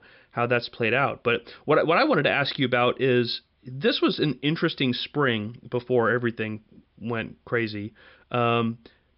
how that's played out. But what, what I wanted to ask you about is this was an interesting spring before everything went crazy. Um,